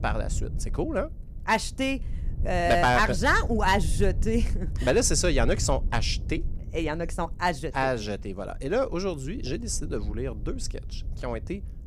par la suite. C'est cool, hein? Acheter euh, ben, par... argent ou acheter? ben là, c'est ça. Il y en a qui sont achetés. Et il y en a qui sont achetés. Achetés, voilà. Et là, aujourd'hui, j'ai décidé de vous lire deux sketchs qui ont été...